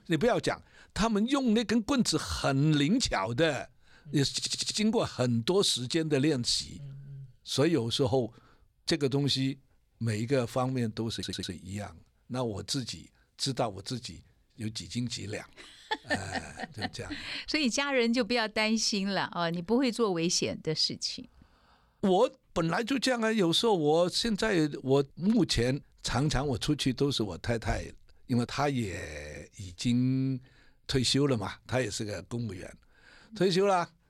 ，你不要讲，他们用那根棍子很灵巧的，也是经过很多时间的练习，所以有时候这个东西每一个方面都是一样。那我自己知道，我自己有几斤几两、哎，就这样。所以家人就不要担心了哦，你不会做危险的事情。我本来就这样啊，有时候我现在我目前。常常我出去都是我太太，因为她也已经退休了嘛，她也是个公务员，退休